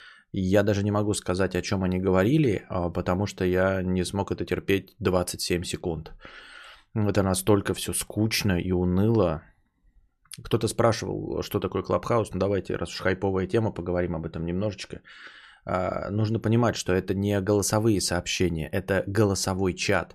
Я даже не могу сказать, о чем они говорили, потому что я не смог это терпеть 27 секунд. Это настолько все скучно и уныло. Кто-то спрашивал, что такое Клабхаус. Ну давайте, раз уж хайповая тема, поговорим об этом немножечко. Нужно понимать, что это не голосовые сообщения, это голосовой чат.